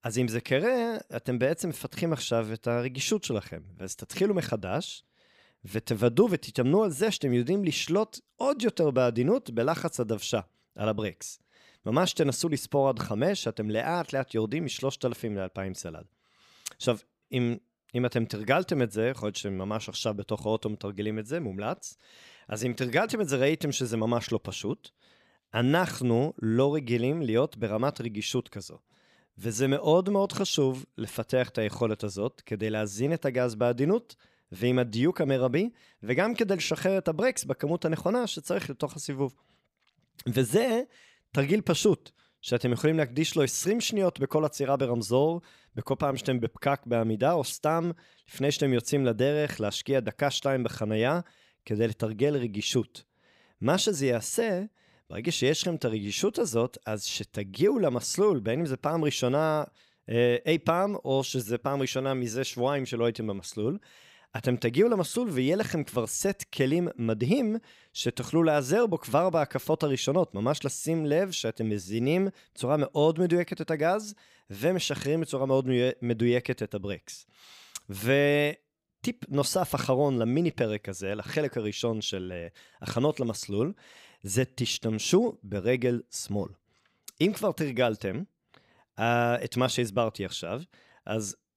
אז אם זה קרה, אתם בעצם מפתחים עכשיו את הרגישות שלכם, ואז תתחילו מחדש, ותוודאו ותתאמנו על זה שאתם יודעים לשלוט עוד יותר בעדינות בלחץ הדוושה על הברקס. ממש תנסו לספור עד חמש, שאתם לאט-לאט יורדים משלושת אלפים לאלפיים סלד. עכשיו, אם... אם אתם תרגלתם את זה, יכול להיות שממש עכשיו בתוך האוטו מתרגלים את זה, מומלץ, אז אם תרגלתם את זה, ראיתם שזה ממש לא פשוט, אנחנו לא רגילים להיות ברמת רגישות כזו. וזה מאוד מאוד חשוב לפתח את היכולת הזאת כדי להזין את הגז בעדינות ועם הדיוק המרבי, וגם כדי לשחרר את הברקס בכמות הנכונה שצריך לתוך הסיבוב. וזה תרגיל פשוט. שאתם יכולים להקדיש לו 20 שניות בכל עצירה ברמזור, בכל פעם שאתם בפקק בעמידה, או סתם לפני שאתם יוצאים לדרך להשקיע דקה-שתיים בחנייה, כדי לתרגל רגישות. מה שזה יעשה, ברגע שיש לכם את הרגישות הזאת, אז שתגיעו למסלול, בין אם זה פעם ראשונה אי פעם, או שזה פעם ראשונה מזה שבועיים שלא הייתם במסלול. אתם תגיעו למסלול ויהיה לכם כבר סט כלים מדהים שתוכלו להיעזר בו כבר בהקפות הראשונות, ממש לשים לב שאתם מזינים מאוד בצורה מאוד מדויקת את הגז ומשחררים בצורה מאוד מדויקת את הברקס. וטיפ נוסף אחרון למיני פרק הזה, לחלק הראשון של הכנות למסלול, זה תשתמשו ברגל שמאל. אם כבר תרגלתם את מה שהסברתי עכשיו, אז